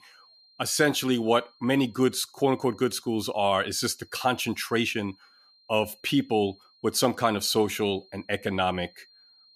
essentially what many good quote unquote good schools are is just the concentration of people with some kind of social and economic